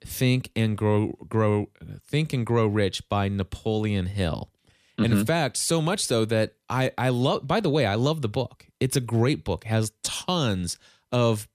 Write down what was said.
"Think and Grow, Grow Think and Grow Rich" by Napoleon Hill. Mm-hmm. And in fact, so much so that I I love. By the way, I love the book. It's a great book. It has tons of